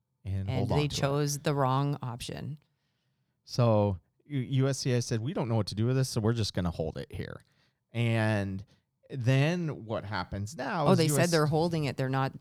And, and they chose it. the wrong option. So USCS said we don't know what to do with this, so we're just going to hold it here. And then what happens now? Oh, is they US- said they're holding it, they're not